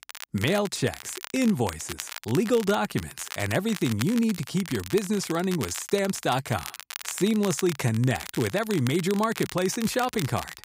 Mail checks, invoices, legal documents, and everything you need to keep your business running with stamps.com seamlessly connect with every major marketplace and shopping cart.